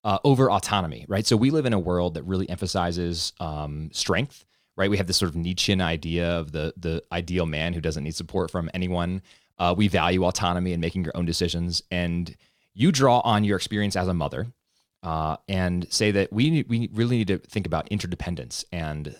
uh, over autonomy, right? So, we live in a world that really emphasizes um, strength, right? We have this sort of Nietzschean idea of the, the ideal man who doesn't need support from anyone. Uh, we value autonomy and making your own decisions. And you draw on your experience as a mother. Uh, and say that we, we really need to think about interdependence and